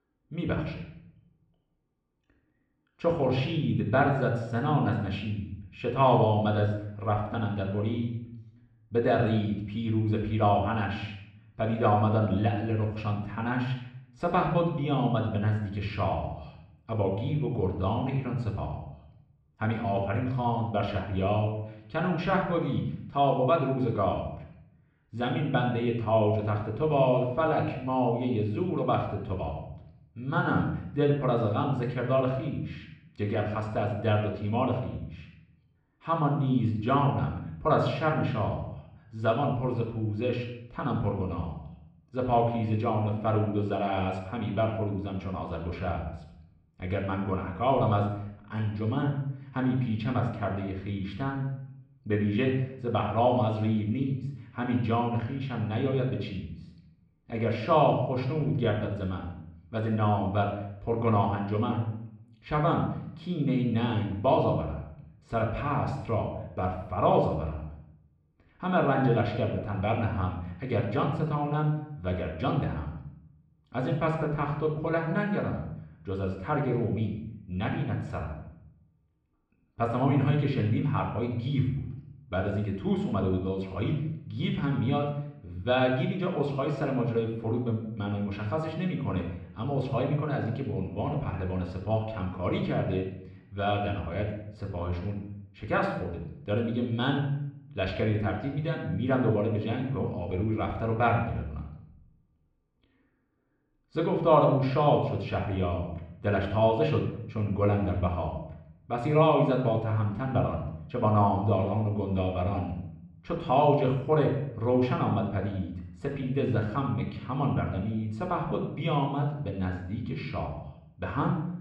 میبخشه چو خورشید برزد سنان از نشیب شتاب آمد از رفتن اندر وریب به درید پیروز پیراهنش پدید آمدان لعل رخشان تنش سپه بود بی آمد به نزدیک شاه ابا گی و گردان ایران سپاه همی آفرین خواند بر شهریار کنو شه تا بود روزگار زمین بنده تاج و تخت تو باد فلک مایه زور و بخت تو باد منم دل پر از غم ذکردار خیش جگر خسته از درد و تیمار خیش همان نیز جانم پر از شرم شاه زوان پر ز پوزش تنم پر گناه ز پاکیز جان فرود و زر اسب همی بر فروزم چون آزرگش اسب اگر من گناهکارم از انجمن همی پیچم از کرده خیشتن به ویژه ز بهرام از ریو نیست همی جان خیشم نیاید به چیز اگر شاه خشنود گردد ز من و از این نام ور پرگناه انجمن شوم کین این ننگ باز آورم سر پست را بر فراز آورم همه رنج لشکر به تن هم اگر جان ستانم وگر جان دهم از این پس به تخت و کله ننگرم جز از ترگ رومی نبیند سرم پس تمام اینهایی که شنیدیم حرفهای گیف بود بعد از اینکه توس اومده بود به عذرخواهی گیف هم میاد و گیف اینجا عذرخواهی سر ماجرای فرود به معنای مشخصش نمیکنه اما عذرخواهی میکنه از, می از اینکه به عنوان پهلوان سپاه کمکاری کرده و در نهایت سپاهشون شکست خورده داره میگه من لشکری ترتیب میدم میرم دوباره به جنگ و اون آبروی رفته رو برمیگردونم ز گفتار او شاد شد شهریار دلش تازه شد چون گلن در بهار بسی با تهمتن بران چه با نامداران و گنداوران چو تاج خور روشن آمد پدید سپیده زخم خم کمان بردمید سپه بود بیامد به نزدیک شاه به هم